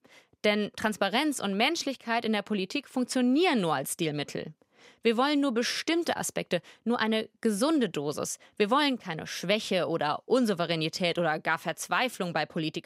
Denn Transparenz und Menschlichkeit in der Politik funktionieren nur als Stilmittel. Wir wollen nur bestimmte Aspekte, nur eine gesunde Dosis. Wir wollen keine Schwäche oder Unsouveränität oder gar Verzweiflung bei